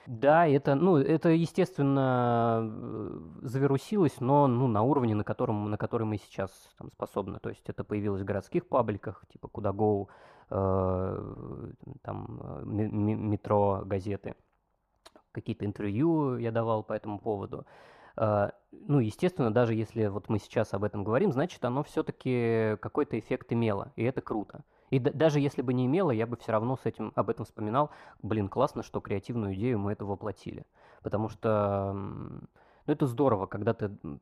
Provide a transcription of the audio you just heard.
Да, это, ну, это естественно завирусилось, но ну, на уровне, на котором на который мы сейчас там, способны. То есть, это появилось в городских пабликах, типа Кудагоу, там метро газеты, какие-то интервью я давал по этому поводу. Ну, естественно, даже если вот мы сейчас об этом говорим, значит оно все-таки какой-то эффект имело, и это круто. И даже если бы не имело, я бы все равно с этим об этом вспоминал. Блин, классно, что креативную идею мы это воплотили, потому что ну, это здорово, когда ты